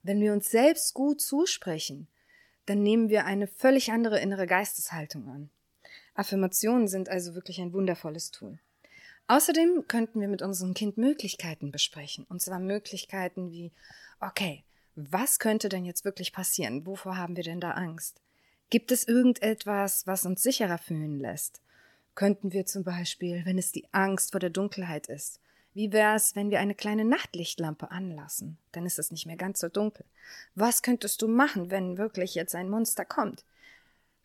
Wenn wir uns selbst gut zusprechen, dann nehmen wir eine völlig andere innere Geisteshaltung an. Affirmationen sind also wirklich ein wundervolles Tool. Außerdem könnten wir mit unserem Kind Möglichkeiten besprechen. Und zwar Möglichkeiten wie, okay, was könnte denn jetzt wirklich passieren? Wovor haben wir denn da Angst? Gibt es irgendetwas, was uns sicherer fühlen lässt? Könnten wir zum Beispiel, wenn es die Angst vor der Dunkelheit ist, wie wäre es, wenn wir eine kleine Nachtlichtlampe anlassen? Dann ist es nicht mehr ganz so dunkel. Was könntest du machen, wenn wirklich jetzt ein Monster kommt?